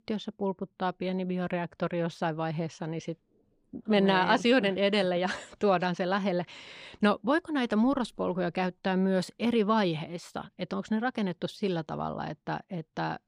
pulputtaa pieni bioreaktori jossain vaiheessa, niin sitten Mennään ne, asioiden ne. edelle ja tuodaan se lähelle. No voiko näitä murrospolkuja käyttää myös eri vaiheissa? Että onko ne rakennettu sillä tavalla, että, että